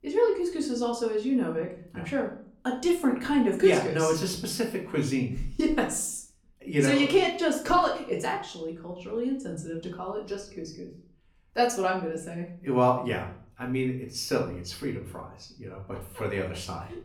Israeli couscous is also as you know Vic, I'm sure. A different kind of couscous. Yeah, No, it's a specific cuisine. yes. You know, so you can't just call it it's actually culturally insensitive to call it just couscous. That's what I'm gonna say. Well, yeah. I mean it's silly. It's freedom fries, you know, but for the other side.